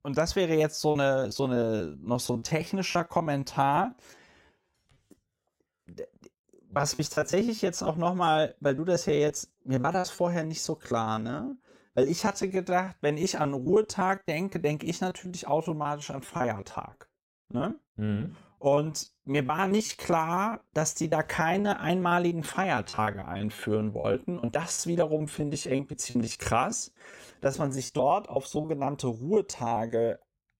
und das wäre jetzt so eine, so eine, noch so ein technischer Kommentar. Was mich tatsächlich jetzt auch nochmal, weil du das ja jetzt, mir war das vorher nicht so klar, ne? Weil ich hatte gedacht, wenn ich an Ruhetag denke, denke ich natürlich automatisch an Feiertag, ne? Mhm. Und mir war nicht klar, dass die da keine einmaligen Feiertage einführen wollten. Und das wiederum finde ich irgendwie ziemlich krass, dass man sich dort auf sogenannte Ruhetage